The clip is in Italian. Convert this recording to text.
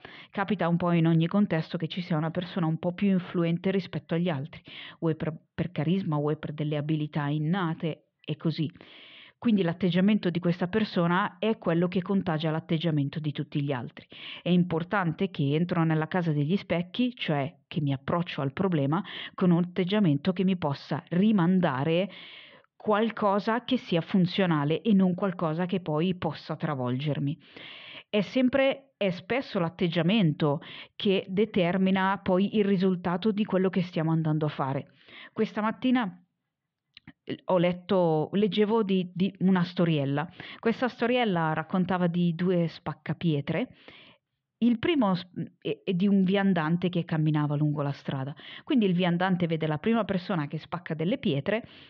Capita un po' in ogni contesto che ci sia una persona un po' più influente rispetto agli altri, o è per, per carisma, o è per delle abilità innate e così. Quindi l'atteggiamento di questa persona è quello che contagia l'atteggiamento di tutti gli altri. È importante che entro nella casa degli specchi, cioè che mi approccio al problema con un atteggiamento che mi possa rimandare qualcosa che sia funzionale e non qualcosa che poi possa travolgermi. È sempre, è spesso l'atteggiamento che determina poi il risultato di quello che stiamo andando a fare. Questa mattina... Ho letto, leggevo di, di una storiella. Questa storiella raccontava di due spaccapietre. Il primo è di un viandante che camminava lungo la strada. Quindi il viandante vede la prima persona che spacca delle pietre